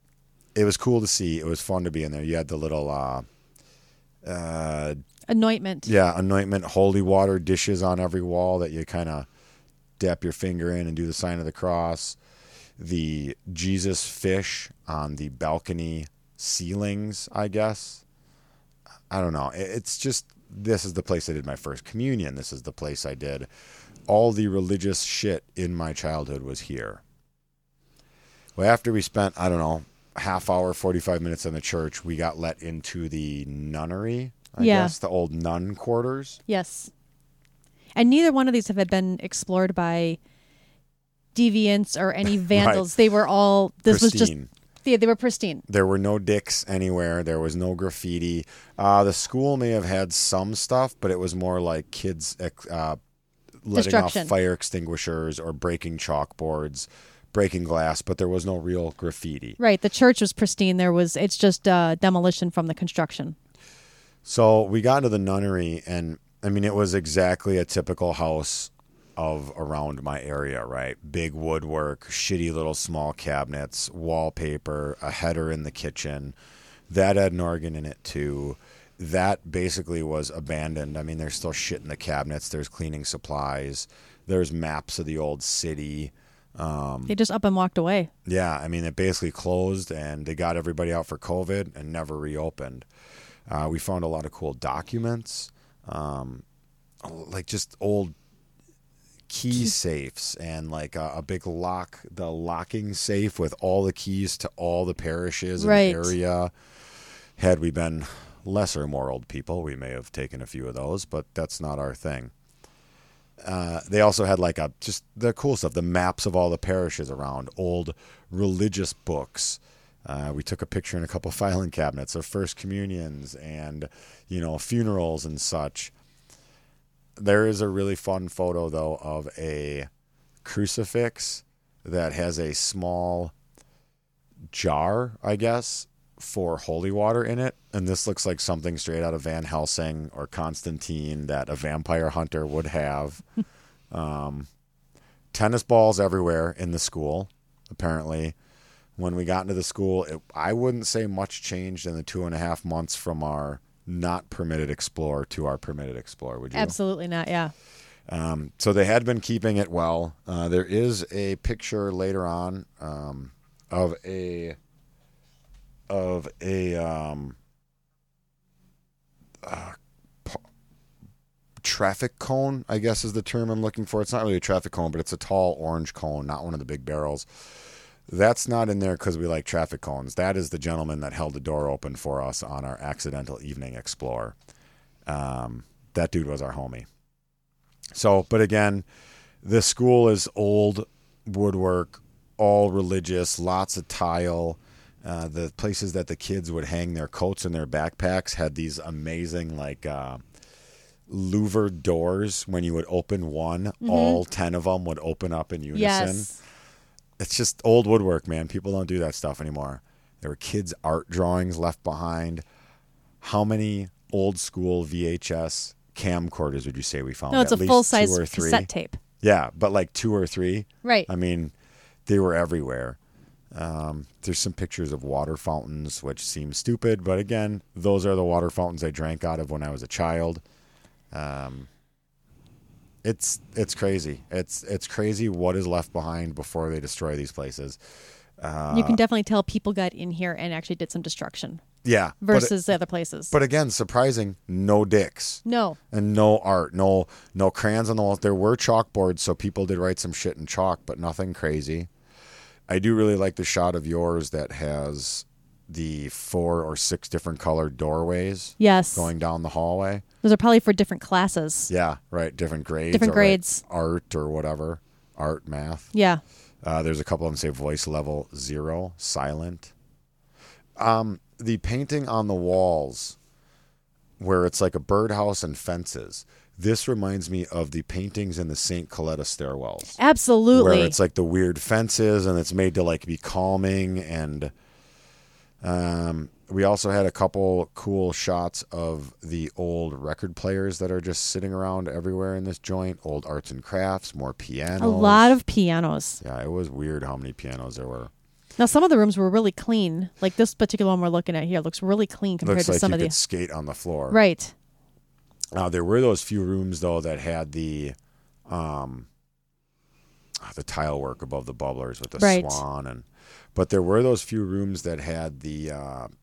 it was cool to see. It was fun to be in there. You had the little, uh, uh anointment yeah anointment holy water dishes on every wall that you kind of dip your finger in and do the sign of the cross the jesus fish on the balcony ceilings i guess i don't know it's just this is the place i did my first communion this is the place i did all the religious shit in my childhood was here well after we spent i don't know Half hour, forty five minutes in the church, we got let into the nunnery. Yes, yeah. the old nun quarters. Yes, and neither one of these have had been explored by deviants or any vandals. right. They were all. This pristine. was just. Yeah, they were pristine. There were no dicks anywhere. There was no graffiti. Uh, the school may have had some stuff, but it was more like kids uh, letting off fire extinguishers or breaking chalkboards breaking glass, but there was no real graffiti. Right. The church was pristine. There was it's just uh demolition from the construction. So we got into the nunnery and I mean it was exactly a typical house of around my area, right? Big woodwork, shitty little small cabinets, wallpaper, a header in the kitchen. That had an organ in it too. That basically was abandoned. I mean there's still shit in the cabinets. There's cleaning supplies. There's maps of the old city um, they just up and walked away. Yeah, I mean, it basically closed, and they got everybody out for COVID and never reopened. Uh, we found a lot of cool documents, um, like just old key safes and like a, a big lock—the locking safe with all the keys to all the parishes in right. the area. Had we been lesser, more old people, we may have taken a few of those, but that's not our thing. Uh, they also had like a just the cool stuff the maps of all the parishes around old religious books uh, we took a picture in a couple of filing cabinets of first communions and you know funerals and such there is a really fun photo though of a crucifix that has a small jar i guess for holy water in it, and this looks like something straight out of Van Helsing or Constantine that a vampire hunter would have um, tennis balls everywhere in the school, apparently when we got into the school it, i wouldn't say much changed in the two and a half months from our not permitted explore to our permitted explorer would you absolutely not yeah um, so they had been keeping it well. Uh, there is a picture later on um, of a of a um, uh, p- traffic cone i guess is the term i'm looking for it's not really a traffic cone but it's a tall orange cone not one of the big barrels that's not in there because we like traffic cones that is the gentleman that held the door open for us on our accidental evening explore um, that dude was our homie so but again this school is old woodwork all religious lots of tile uh, the places that the kids would hang their coats and their backpacks had these amazing, like, uh, louvered doors. When you would open one, mm-hmm. all ten of them would open up in unison. Yes. it's just old woodwork, man. People don't do that stuff anymore. There were kids' art drawings left behind. How many old school VHS camcorders would you say we found? No, it's At a full size cassette tape. Yeah, but like two or three. Right. I mean, they were everywhere. Um, there's some pictures of water fountains, which seem stupid, but again, those are the water fountains I drank out of when I was a child. Um, it's it's crazy. It's it's crazy what is left behind before they destroy these places. Uh, you can definitely tell people got in here and actually did some destruction. Yeah. Versus the other places. But again, surprising, no dicks. No. And no art, no no crayons on the walls. There were chalkboards, so people did write some shit in chalk, but nothing crazy. I do really like the shot of yours that has the four or six different colored doorways. Yes, going down the hallway. Those are probably for different classes. Yeah, right. Different grades. Different or grades. Like art or whatever. Art math. Yeah. Uh, there's a couple of them say voice level zero, silent. Um, the painting on the walls, where it's like a birdhouse and fences. This reminds me of the paintings in the St. Coletta stairwells. Absolutely. Where it's like the weird fences and it's made to like be calming and um we also had a couple cool shots of the old record players that are just sitting around everywhere in this joint. Old arts and crafts, more pianos. A lot of pianos. Yeah, it was weird how many pianos there were. Now some of the rooms were really clean. Like this particular one we're looking at here looks really clean compared looks to like some you of could the skate on the floor. Right. Now there were those few rooms though that had the, um, the tile work above the bubblers with the swan and, but there were those few rooms that had the,